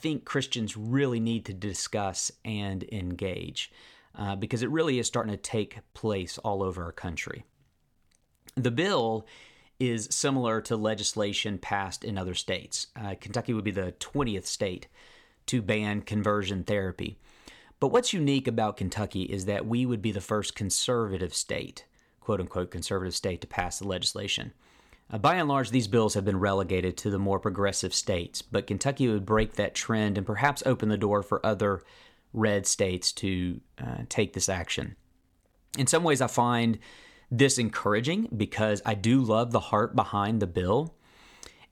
Christians really need to discuss and engage, uh, because it really is starting to take place all over our country. The bill is similar to legislation passed in other states. Uh, Kentucky would be the 20th state to ban conversion therapy. But what's unique about Kentucky is that we would be the first conservative state, quote unquote, conservative state, to pass the legislation. By and large, these bills have been relegated to the more progressive states, but Kentucky would break that trend and perhaps open the door for other red states to uh, take this action. In some ways, I find this encouraging because I do love the heart behind the bill.